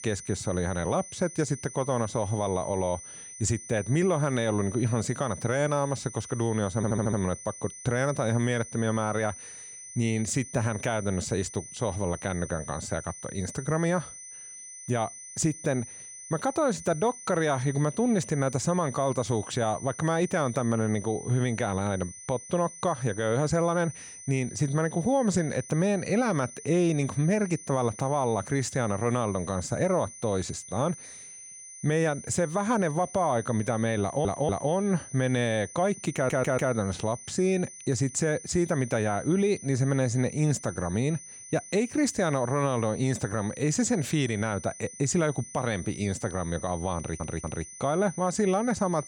keskiössä oli hänen lapset, ja sitten kotona sohvalla olo, ja sitten, että milloin hän ei ollut ihan sikana treenaamassa, koska duuni on semmoinen, että pakko treenata ihan mielettömiä määriä, niin sitten hän käytännössä istui sohvalla kännykän kanssa ja katsoi Instagramia, ja sitten... Mä katsoin sitä dokkaria ja kun mä tunnistin näitä samankaltaisuuksia, vaikka mä itse on tämmöinen niin hyvinkään aina pottunokka ja köyhä sellainen, niin sitten mä niinku huomasin, että meidän elämät ei niinku merkittävällä tavalla Cristiano Ronaldon kanssa eroa toisistaan. Meidän se vähäinen vapaa-aika, mitä meillä on, menee kaikki käytännössä lapsiin ja sit se, siitä, mitä jää yli, niin se menee sinne Instagramiin. Ja ei Cristiano Ronaldo Instagram, ei se sen fiili näytä, ei sillä joku parempi Instagram, joka on vaan rikkaille, vaan sillä on ne samat